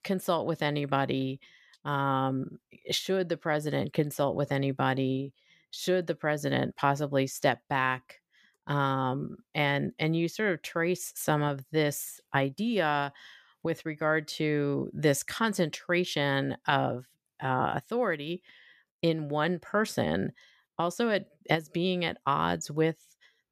consult with anybody? Um, should the president consult with anybody? Should the president possibly step back? Um, and, and you sort of trace some of this idea with regard to this concentration of uh, authority in one person, also at, as being at odds with